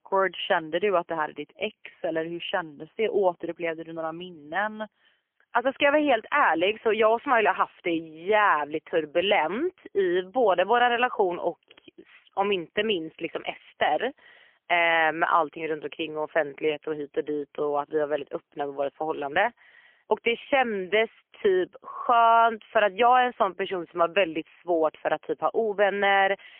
Kände du att det här är ditt ex eller hur kändes det? Återupplevde du några minnen? Alltså ska jag vara helt ärlig, så jag som möjligt har haft det jävligt turbulent i både vår relation och om inte minst liksom efter. Eh, med allting runt omkring, och offentlighet och hit och dit och att vi var väldigt öppna med vårt förhållande. Och Det kändes typ skönt, för att jag är en sån person som har väldigt svårt för att typ ha ovänner